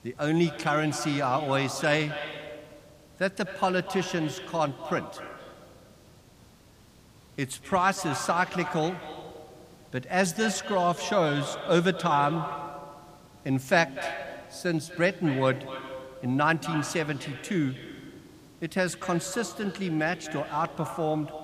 the only currency, I always say, that the politicians can't print. Its price is cyclical, but as this graph shows, over time, in fact since Bretton Wood in 1972, it has consistently matched or outperformed